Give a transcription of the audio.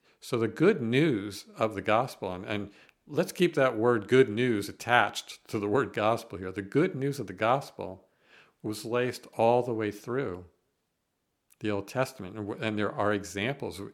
So the good news of the gospel, and, and let's keep that word good news attached to the word gospel here. The good news of the gospel was laced all the way through the Old Testament. And, and there are examples.